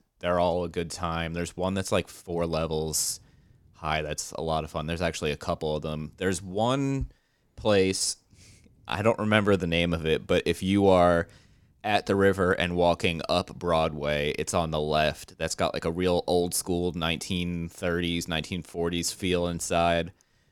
they're all a good time there's one that's like four levels. Hi, that's a lot of fun. There's actually a couple of them. There's one place I don't remember the name of it, but if you are at the river and walking up Broadway, it's on the left. That's got like a real old school nineteen thirties, nineteen forties feel inside.